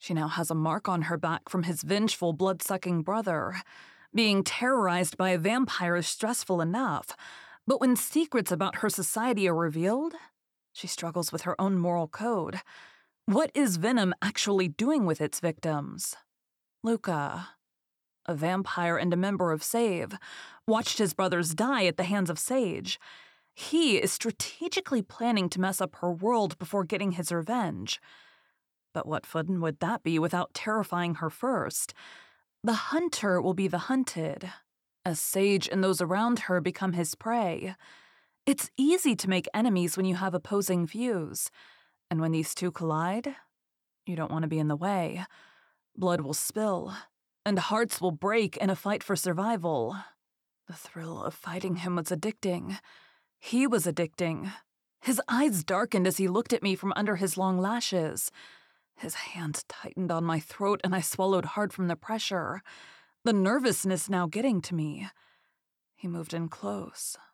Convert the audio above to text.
she now has a mark on her back from his vengeful blood sucking brother being terrorized by a vampire is stressful enough but when secrets about her society are revealed she struggles with her own moral code. what is venom actually doing with its victims luca a vampire and a member of save watched his brothers die at the hands of sage he is strategically planning to mess up her world before getting his revenge. But what fun would that be without terrifying her first? The hunter will be the hunted. A sage and those around her become his prey. It's easy to make enemies when you have opposing views. And when these two collide, you don't want to be in the way. Blood will spill, and hearts will break in a fight for survival. The thrill of fighting him was addicting. He was addicting. His eyes darkened as he looked at me from under his long lashes. His hands tightened on my throat and I swallowed hard from the pressure, the nervousness now getting to me. He moved in close,